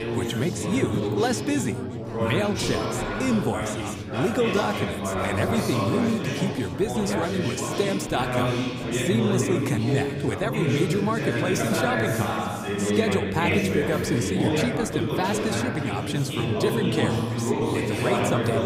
which makes you less busy. Mail checks, invoices, legal documents, and everything you need to keep your business running with Stamps.com seamlessly connect with every major marketplace and shopping cart. Schedule package pickups and see your cheapest and fastest shipping options from different carriers. With rates up to